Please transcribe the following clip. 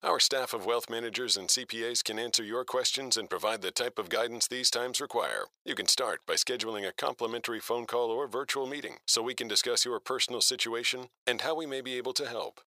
Our staff of wealth managers and CPAs can answer your questions and provide the type of guidance these times require. You can start by scheduling a complimentary phone call or virtual meeting so we can discuss your personal situation and how we may be able to help.